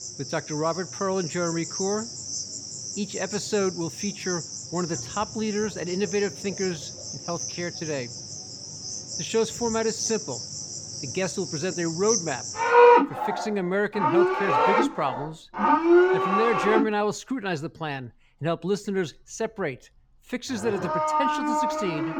with Dr. Robert Pearl and Jeremy Kaur. Each episode will feature one of the top leaders and innovative thinkers in healthcare today. The show's format is simple the guests will present a roadmap for fixing American healthcare's biggest problems. And from there, Jeremy and I will scrutinize the plan and help listeners separate fixes that have the potential to succeed.